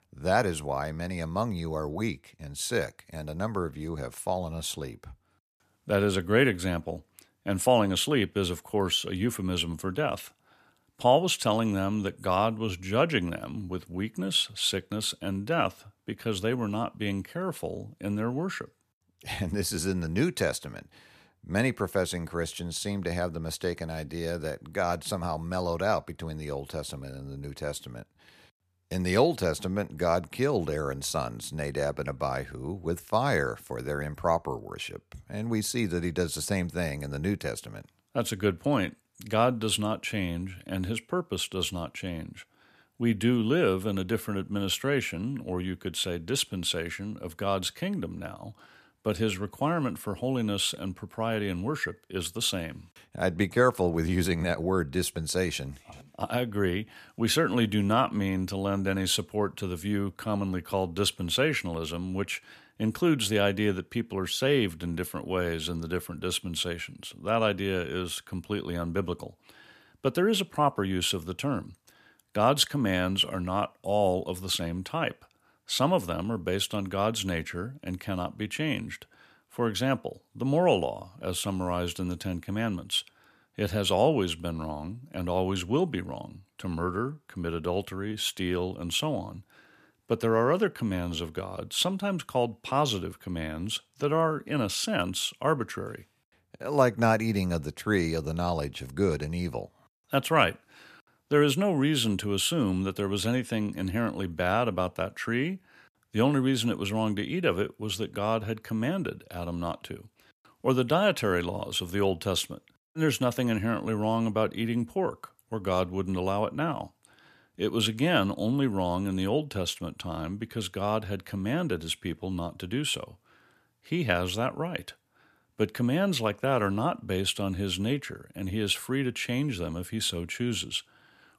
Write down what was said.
"That is why many among you are weak and sick and a number of you have fallen asleep." That is a great example, and falling asleep is of course a euphemism for death. Paul was telling them that God was judging them with weakness, sickness and death. Because they were not being careful in their worship. And this is in the New Testament. Many professing Christians seem to have the mistaken idea that God somehow mellowed out between the Old Testament and the New Testament. In the Old Testament, God killed Aaron's sons, Nadab and Abihu, with fire for their improper worship. And we see that he does the same thing in the New Testament. That's a good point. God does not change, and his purpose does not change. We do live in a different administration, or you could say dispensation, of God's kingdom now, but his requirement for holiness and propriety in worship is the same. I'd be careful with using that word dispensation. I agree. We certainly do not mean to lend any support to the view commonly called dispensationalism, which includes the idea that people are saved in different ways in the different dispensations. That idea is completely unbiblical. But there is a proper use of the term. God's commands are not all of the same type. Some of them are based on God's nature and cannot be changed. For example, the moral law, as summarized in the Ten Commandments. It has always been wrong and always will be wrong to murder, commit adultery, steal, and so on. But there are other commands of God, sometimes called positive commands, that are, in a sense, arbitrary. Like not eating of the tree of the knowledge of good and evil. That's right. There is no reason to assume that there was anything inherently bad about that tree. The only reason it was wrong to eat of it was that God had commanded Adam not to. Or the dietary laws of the Old Testament. There's nothing inherently wrong about eating pork, or God wouldn't allow it now. It was again only wrong in the Old Testament time because God had commanded his people not to do so. He has that right. But commands like that are not based on his nature, and he is free to change them if he so chooses.